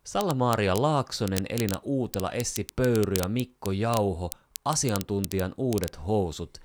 Salla-Maria Laaksonen, Elina Uutela, Essi Pöyryä, ja Mikko Jauho, asiantuntijan uudet housut,